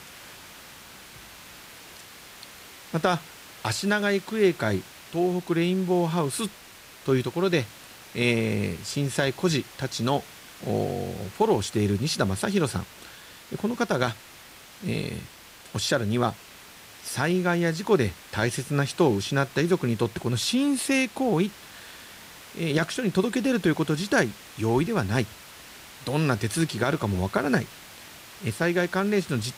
。また、足長育英会東北レインボーハウスというところで、えー、震災孤児たちのフォローしている西田正宏さん。この方が、えー、おっしゃるには、災害や事故で大切な人を失った遺族にとって、この申請行為、えー、役所に届け出るということ自体容易ではない。どんな手続きがあるかもわからない。えー、災害関連死の実